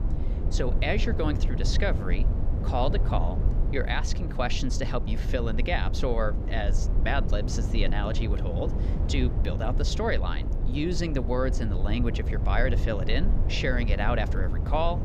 So, as you're going through discovery, call to call, you're asking questions to help you fill in the gaps, or as mad libs as the analogy would hold, to build out the storyline, using the words and the language of your buyer to fill it in, sharing it out after every call,